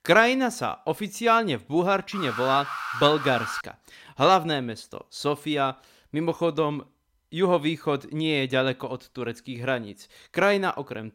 Krajina sa oficiálne v Bulharčine volá Bulgarska. Hlavné mesto Sofia, Mimochodom, juhovýchod nie je ďaleko od tureckých hraníc. Krajina okrem